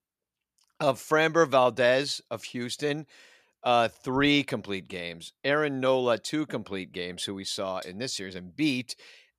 of Framber Valdez of Houston, uh, three complete games, Aaron Nola, two complete games who we saw in this series and beat.